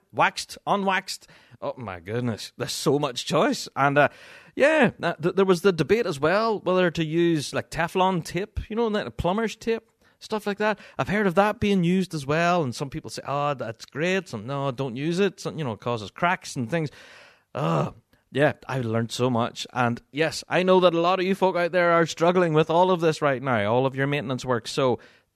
waxed, unwaxed. Oh my goodness, there's so much choice. And uh, yeah, th- there was the debate as well whether to use like Teflon tape, you know, a plumber's tape. Stuff like that. I've heard of that being used as well. And some people say, oh, that's great. Some, no, don't use it. Some, you know, it causes cracks and things. Uh Yeah, I've learned so much. And yes, I know that a lot of you folk out there are struggling with all of this right now. All of your maintenance work. So